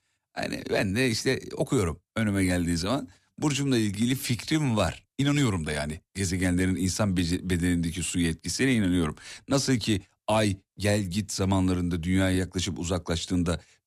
ben de işte okuyorum. Önüme geldiği zaman. Burcumla ilgili fikrim var. İnanıyorum da yani. Gezegenlerin insan bedenindeki su yetkisine inanıyorum. Nasıl ki ay gel git zamanlarında dünyaya yaklaşıp uzaklaştığında